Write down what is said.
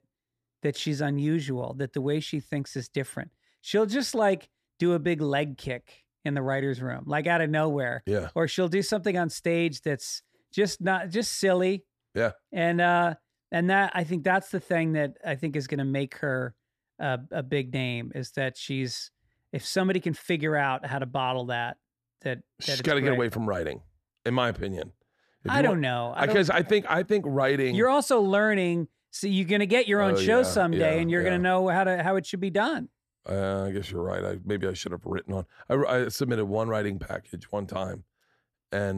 that she's unusual, that the way she thinks is different. She'll just like do a big leg kick in the writer's room, like out of nowhere. Yeah. Or she'll do something on stage that's just not just silly. Yeah. And uh and that I think that's the thing that I think is gonna make her a, a big name is that she's if somebody can figure out how to bottle that, that, that she's got to get away from writing, in my opinion. I, want, don't I don't know because I think I think writing. You're also learning. So you're going to get your own oh, yeah, show someday, yeah, and you're yeah. going to know how to how it should be done. Uh, I guess you're right. I, maybe I should have written on. I, I submitted one writing package one time,